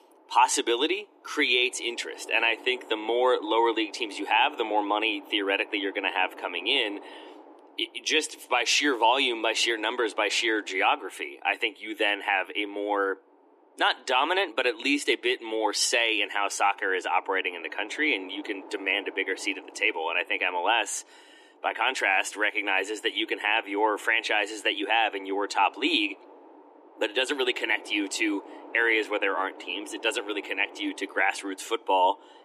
Possibility creates interest. And I think the more lower league teams you have, the more money theoretically you're going to have coming in it, just by sheer volume, by sheer numbers, by sheer geography. I think you then have a more, not dominant, but at least a bit more say in how soccer is operating in the country and you can demand a bigger seat at the table. And I think MLS, by contrast, recognizes that you can have your franchises that you have in your top league. But it doesn't really connect you to areas where there aren't teams. It doesn't really connect you to grassroots football.